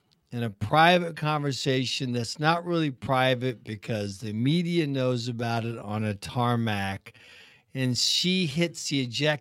in a private conversation that's not really private because the media knows about it on a tarmac and she hits the